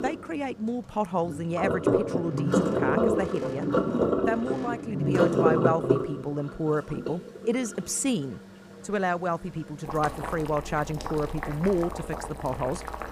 They create more potholes than your average petrol or diesel car cuz they're heavier. They're more likely to be owned by wealthy people than poorer people. It is obscene to allow wealthy people to drive for free while charging poorer people more to fix the potholes.